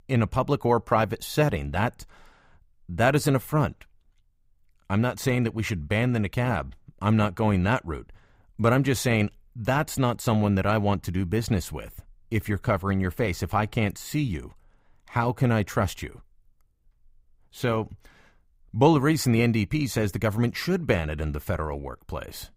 In a public or private setting, that, that is an affront. I'm not saying that we should ban the niqab. I'm not going that route. But I'm just saying that's not someone that I want to do business with if you're covering your face. If I can't see you, how can I trust you? So Bull Reese and the NDP says the government should ban it in the federal workplace